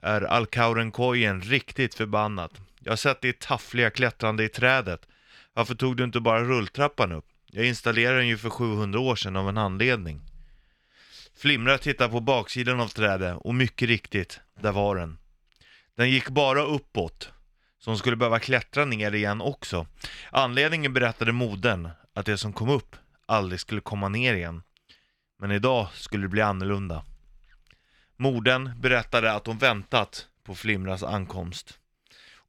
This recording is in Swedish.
är Alkauren riktigt förbannad. Jag har sett ditt taffliga klättrande i trädet. Varför tog du inte bara rulltrappan upp? Jag installerade den ju för 700 år sedan av en anledning. Flimra tittade på baksidan av trädet och mycket riktigt, där var den Den gick bara uppåt, så hon skulle behöva klättra ner igen också Anledningen berättade moden att det som kom upp aldrig skulle komma ner igen Men idag skulle det bli annorlunda Moden berättade att hon väntat på Flimras ankomst